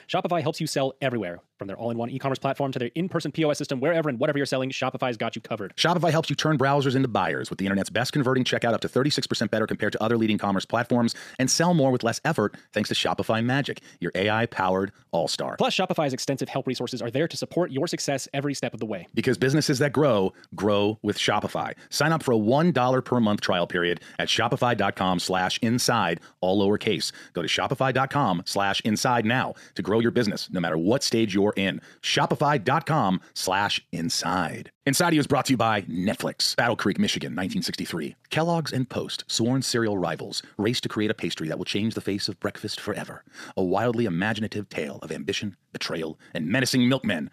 Shopify helps you sell everywhere. From their all in one e commerce platform to their in person POS system, wherever and whatever you're selling, Shopify's got you covered. Shopify helps you turn browsers into buyers with the internet's best converting checkout up to 36% better compared to other leading commerce platforms and sell more with less effort thanks to Shopify Magic, your AI powered all star. Plus, Shopify's extensive help resources are there to support your success every step of the way. Because businesses that grow, Grow with Shopify. Sign up for a one dollar per month trial period at Shopify.com slash inside all lowercase. Go to Shopify.com slash inside now to grow your business no matter what stage you're in. Shopify.com slash inside. Inside you is brought to you by Netflix, Battle Creek, Michigan, nineteen sixty three. Kellogg's and Post, sworn cereal rivals, race to create a pastry that will change the face of breakfast forever. A wildly imaginative tale of ambition, betrayal, and menacing milkmen,